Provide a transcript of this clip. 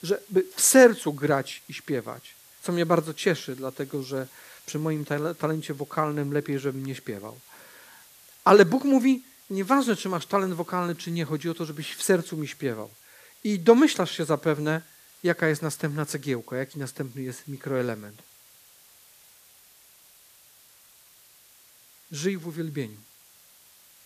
żeby w sercu grać i śpiewać. Co mnie bardzo cieszy, dlatego że przy moim tale- talencie wokalnym lepiej, żebym nie śpiewał. Ale Bóg mówi... Nieważne, czy masz talent wokalny, czy nie, chodzi o to, żebyś w sercu mi śpiewał. I domyślasz się zapewne, jaka jest następna cegiełka, jaki następny jest mikroelement. Żyj w uwielbieniu.